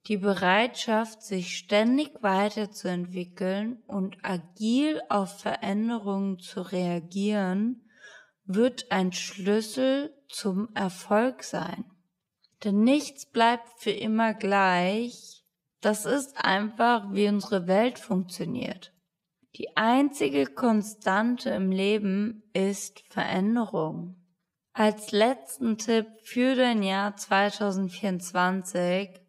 Die Bereitschaft, sich ständig weiterzuentwickeln und agil auf Veränderungen zu reagieren, wird ein Schlüssel zum Erfolg sein. Denn nichts bleibt für immer gleich. Das ist einfach, wie unsere Welt funktioniert. Die einzige Konstante im Leben ist Veränderung. Als letzten Tipp für dein Jahr 2024,